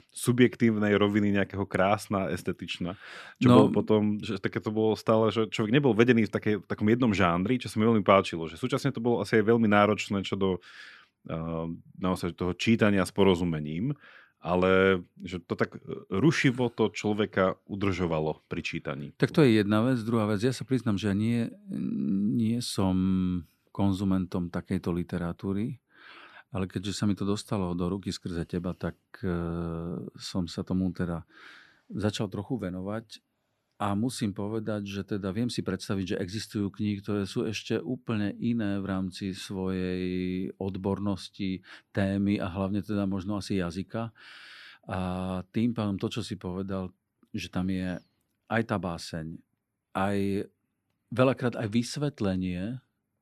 subjektívnej roviny nejakého krásna, estetičná. Čo no, bolo potom, že také to bolo stále, že človek nebol vedený v, také, v takom jednom žánri, čo sa mi veľmi páčilo. Že súčasne to bolo asi aj veľmi náročné, čo do naozaj toho čítania s porozumením, ale že to tak rušivo to človeka udržovalo pri čítaní. Tak to je jedna vec. Druhá vec, ja sa priznám, že nie, nie som konzumentom takejto literatúry, ale keďže sa mi to dostalo do ruky skrze teba, tak som sa tomu teda začal trochu venovať. A musím povedať, že teda viem si predstaviť, že existujú knihy, ktoré sú ešte úplne iné v rámci svojej odbornosti, témy a hlavne teda možno asi jazyka. A tým pádom to, čo si povedal, že tam je aj tá báseň, aj veľakrát aj vysvetlenie